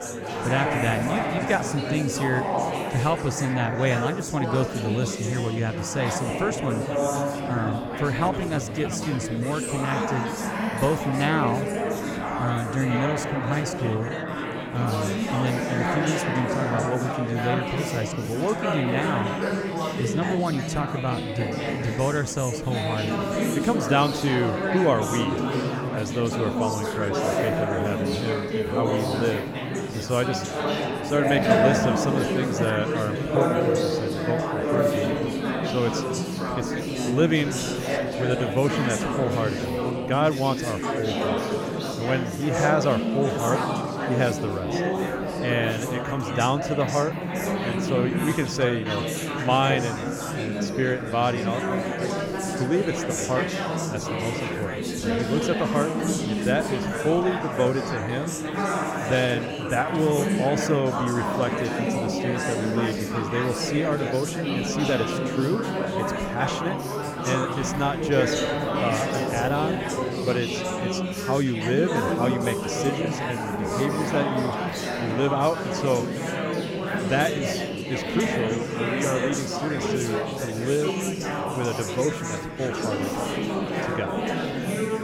but after that. And you've, you've got some things here to help us in that way. And I just want to go through the list and hear what you have to say. So, the first one um, for helping us get students more connected, both now uh, during middle school and high school. Um, and then in a few minutes, we're going to talk about what we can do later post high school. But what we can do now is number one, you talk about de- devote ourselves wholeheartedly. It comes down to who are we? as those who are following Christ and the faith that we have in him and how we live. And so I just started making a list of some of the things that are important and you said devote wholeheartedly and so it's it's living with a devotion that's wholeheartedly. God wants our whole heart. And when he has our whole heart, he has the rest. And it comes down to the heart. And so we can say, you know, mind and and spirit and body and all, uh, I I believe it's the heart that's the most important that he looks at the heart and if that is wholly devoted to him then that will also be reflected into the students that we lead because they will see our devotion and see that it's true it's passionate and it's not just uh, an add-on but it's it's how you live and how you make decisions and the behaviors that you you live out And so that is is crucial when we are leading students to to live with a devotion that's wholehearted. To God.